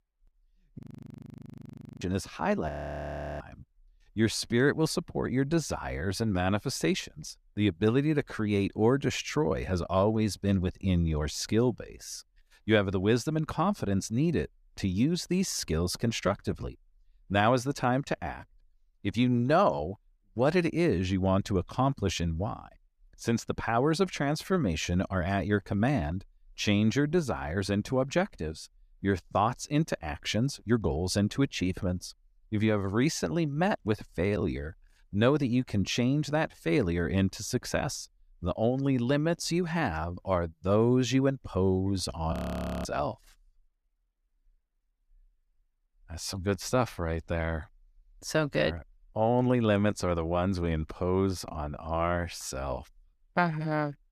determination is highlighted time your spirit will support your desires and manifestations the ability to create or destroy has always been within your skill base you have the wisdom and confidence needed to use these skills constructively. Now is the time to act. If you know what it is you want to accomplish and why, since the powers of transformation are at your command, change your desires into objectives, your thoughts into actions, your goals into achievements. If you have recently met with failure, know that you can change that failure into success. The only limits you have are those you impose on yourself. That's some good stuff right there. So good. Our only limits are the ones we impose on ourselves. Uh-huh.